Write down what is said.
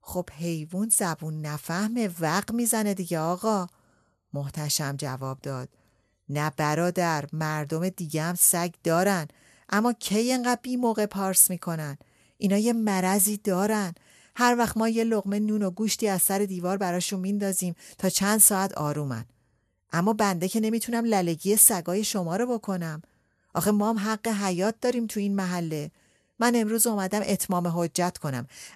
خب حیوان زبون نفهمه وقت میزنه دیگه آقا محتشم جواب داد نه برادر مردم دیگه هم سگ دارن اما کی اینقدر بی موقع پارس میکنن اینا یه مرزی دارن هر وقت ما یه لغمه نون و گوشتی از سر دیوار براشون میندازیم تا چند ساعت آرومن اما بنده که نمیتونم للگی سگای شما رو بکنم آخه ما هم حق حیات داریم تو این محله من امروز اومدم اتمام حجت کنم